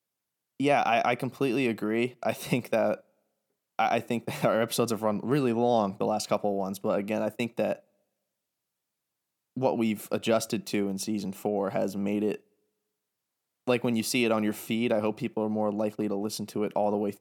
yeah, I, I completely agree. I think that I think that our episodes have run really long the last couple of ones, but again, I think that what we've adjusted to in season four has made it like when you see it on your feed. I hope people are more likely to listen to it all the way